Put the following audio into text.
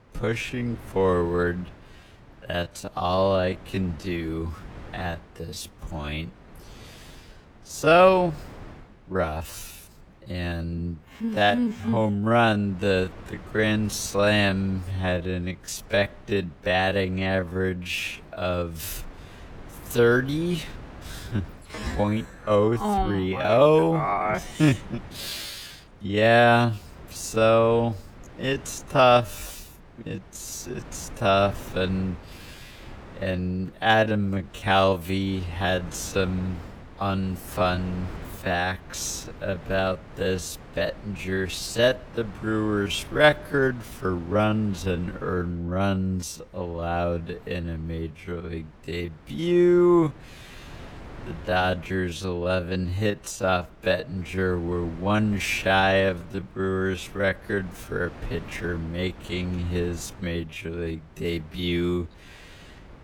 pushing forward. That's all I can do at this point. So, rough and that home run the the grand slam had an expected batting average of 30.030 030. oh <my gosh. laughs> yeah so it's tough it's it's tough and and adam mccalvey had some unfun facts about this bettinger set the brewers record for runs and earned runs allowed in a major league debut the dodgers 11 hits off bettinger were one shy of the brewers record for a pitcher making his major league debut